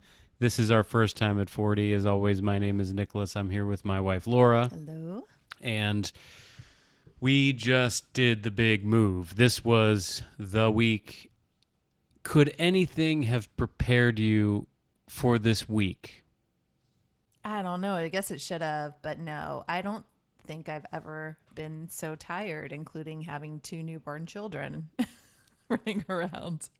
This is our first time at 40. As always, my name is Nicholas. I'm here with my wife, Laura. Hello. And we just did the big move. This was the week. Could anything have prepared you for this week? I don't know. I guess it should have, but no. I don't think I've ever been so tired, including having two newborn children running around.